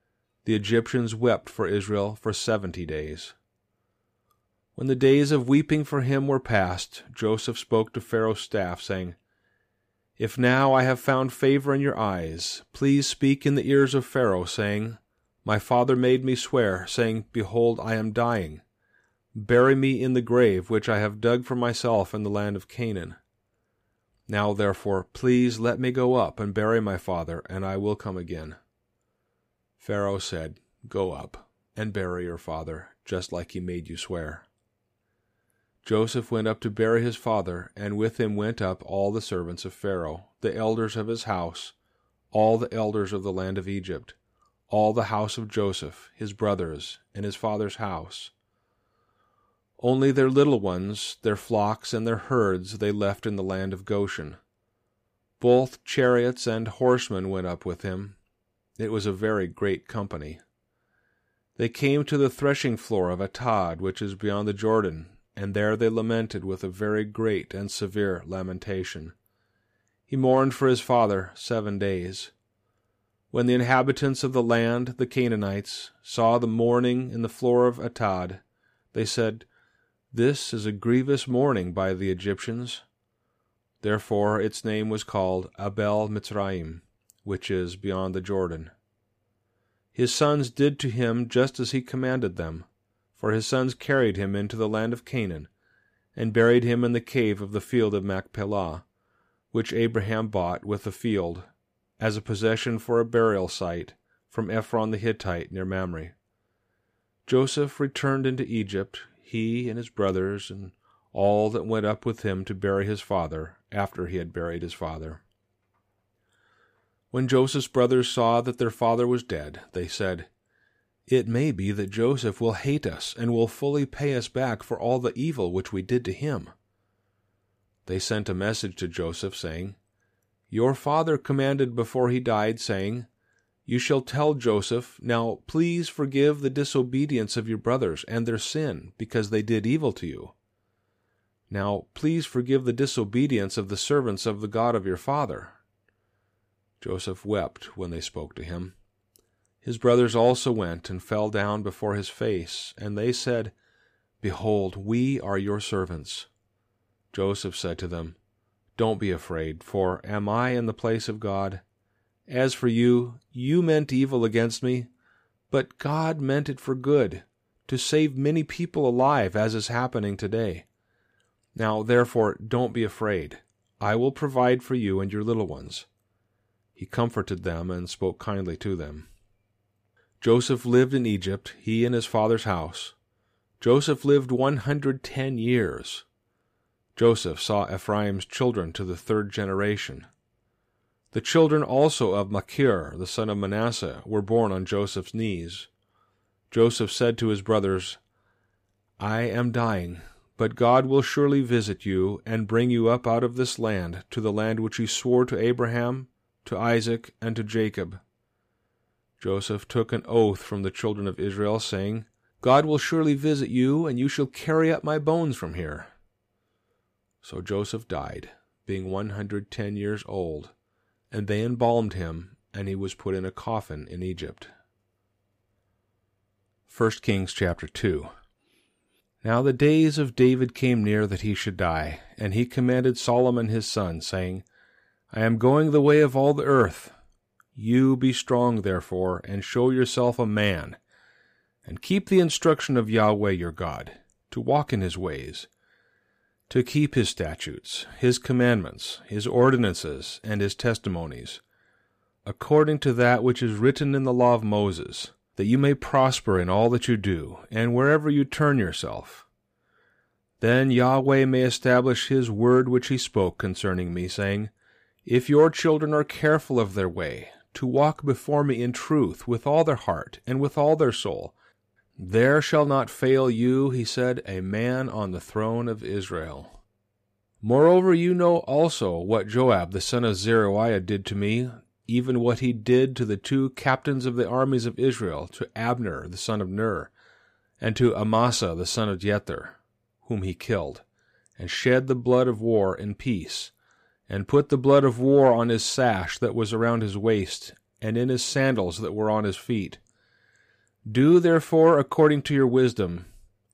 The Egyptians wept for Israel for seventy days. When the days of weeping for him were past, Joseph spoke to Pharaoh's staff, saying, If now I have found favor in your eyes, please speak in the ears of Pharaoh, saying, My father made me swear, saying, Behold, I am dying. Bury me in the grave which I have dug for myself in the land of Canaan. Now therefore, please let me go up and bury my father, and I will come again. Pharaoh said, Go up and bury your father, just like he made you swear. Joseph went up to bury his father, and with him went up all the servants of Pharaoh, the elders of his house, all the elders of the land of Egypt, all the house of Joseph, his brothers, and his father's house. Only their little ones, their flocks, and their herds they left in the land of Goshen. Both chariots and horsemen went up with him. It was a very great company. They came to the threshing floor of Atad, which is beyond the Jordan and there they lamented with a very great and severe lamentation. He mourned for his father seven days. When the inhabitants of the land, the Canaanites, saw the mourning in the floor of Atad, they said, This is a grievous mourning by the Egyptians. Therefore its name was called Abel Mitzrayim, which is beyond the Jordan. His sons did to him just as he commanded them. For his sons carried him into the land of Canaan, and buried him in the cave of the field of Machpelah, which Abraham bought with the field, as a possession for a burial site, from Ephron the Hittite, near Mamre. Joseph returned into Egypt, he and his brothers, and all that went up with him to bury his father, after he had buried his father. When Joseph's brothers saw that their father was dead, they said, it may be that Joseph will hate us and will fully pay us back for all the evil which we did to him. They sent a message to Joseph, saying, Your father commanded before he died, saying, You shall tell Joseph, now please forgive the disobedience of your brothers and their sin because they did evil to you. Now please forgive the disobedience of the servants of the God of your father. Joseph wept when they spoke to him. His brothers also went and fell down before his face, and they said, Behold, we are your servants. Joseph said to them, Don't be afraid, for am I in the place of God? As for you, you meant evil against me, but God meant it for good, to save many people alive, as is happening today. Now, therefore, don't be afraid. I will provide for you and your little ones. He comforted them and spoke kindly to them. Joseph lived in Egypt, he and his father's house. Joseph lived one hundred ten years. Joseph saw Ephraim's children to the third generation. The children also of Machir, the son of Manasseh, were born on Joseph's knees. Joseph said to his brothers, I am dying, but God will surely visit you and bring you up out of this land to the land which He swore to Abraham, to Isaac, and to Jacob joseph took an oath from the children of israel saying god will surely visit you and you shall carry up my bones from here so joseph died being 110 years old and they embalmed him and he was put in a coffin in egypt first kings chapter 2 now the days of david came near that he should die and he commanded solomon his son saying i am going the way of all the earth you be strong, therefore, and show yourself a man, and keep the instruction of Yahweh your God, to walk in his ways, to keep his statutes, his commandments, his ordinances, and his testimonies, according to that which is written in the law of Moses, that you may prosper in all that you do, and wherever you turn yourself. Then Yahweh may establish his word which he spoke concerning me, saying, If your children are careful of their way, to walk before me in truth, with all their heart and with all their soul, there shall not fail you," he said. "A man on the throne of Israel. Moreover, you know also what Joab the son of Zeruiah did to me, even what he did to the two captains of the armies of Israel, to Abner the son of Ner, and to Amasa the son of Jether, whom he killed, and shed the blood of war in peace." And put the blood of war on his sash that was around his waist, and in his sandals that were on his feet. Do, therefore, according to your wisdom,